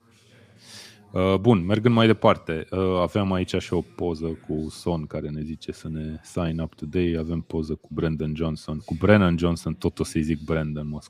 Bun, mergând mai departe, avem aici și o poză cu Son care ne zice să ne sign up today, avem poză cu Brandon Johnson, cu Brandon Johnson, tot o să-i zic Brandon, mă